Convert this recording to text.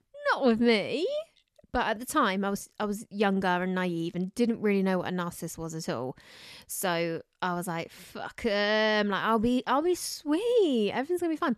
not with me." But at the time, I was I was younger and naive and didn't really know what a narcissist was at all. So I was like, "Fuck him! Like I'll be I'll be sweet. Everything's gonna be fine."